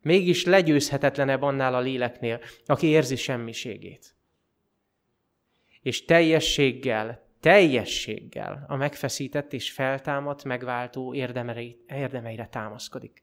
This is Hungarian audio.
mégis legyőzhetetlenebb annál a léleknél, aki érzi semmiségét. És teljességgel teljességgel a megfeszített és feltámadt megváltó érdemeire támaszkodik.